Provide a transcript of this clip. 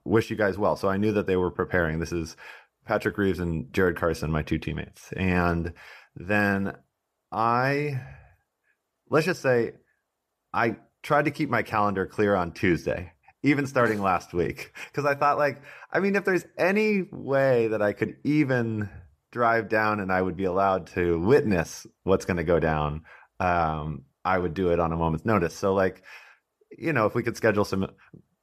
wish you guys well. So I knew that they were preparing. This is. Patrick Reeves and Jared Carson, my two teammates. And then I, let's just say, I tried to keep my calendar clear on Tuesday, even starting last week. Cause I thought, like, I mean, if there's any way that I could even drive down and I would be allowed to witness what's going to go down, um, I would do it on a moment's notice. So, like, you know, if we could schedule some